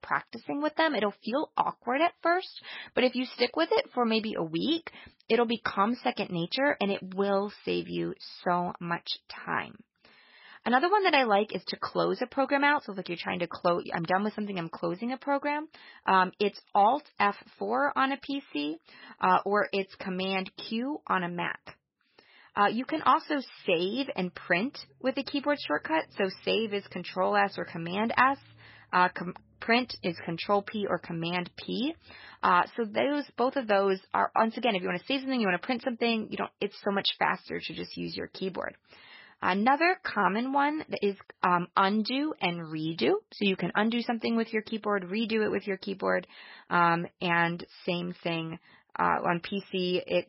practicing with them it'll feel awkward at first but if you stick with it for maybe a week It'll become second nature and it will save you so much time. Another one that I like is to close a program out. So, it's like you're trying to close, I'm done with something, I'm closing a program. Um, it's Alt F4 on a PC uh, or it's Command Q on a Mac. Uh, you can also save and print with a keyboard shortcut. So, save is Control S or Command S. Uh, com- Print is Control P or Command P. Uh, so, those both of those are once again, if you want to save something, you want to print something, you don't, it's so much faster to just use your keyboard. Another common one is um, undo and redo. So, you can undo something with your keyboard, redo it with your keyboard, um, and same thing. Uh, on PC,